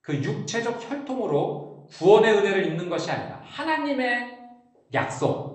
그 육체적 혈통으로 구원의 은혜를 입는 것이 아니라 하나님의 약속,